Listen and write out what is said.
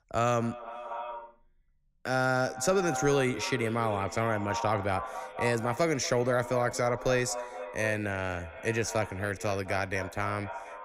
Um, uh, something that's really shitty in my life I don't really have much to talk about is my fucking shoulder. I feel like it's out of place, and uh, it just fucking hurts all the goddamn time.